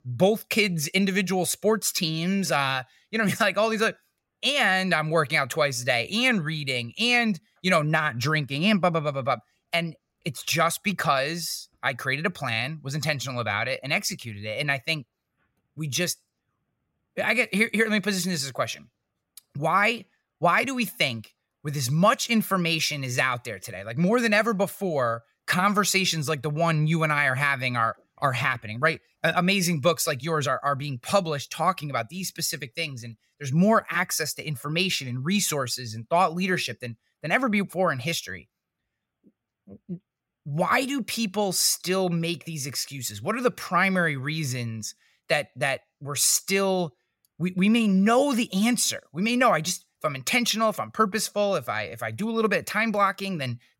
Both kids' individual sports teams, uh, you know, like all these, other, and I'm working out twice a day, and reading, and you know, not drinking, and blah blah blah blah blah. And it's just because I created a plan, was intentional about it, and executed it. And I think we just, I get here. here let me position this as a question: Why, why do we think, with as much information is out there today, like more than ever before, conversations like the one you and I are having are? are happening right uh, amazing books like yours are, are being published talking about these specific things and there's more access to information and resources and thought leadership than than ever before in history why do people still make these excuses what are the primary reasons that that we're still we, we may know the answer we may know i just if i'm intentional if i'm purposeful if i if i do a little bit of time blocking then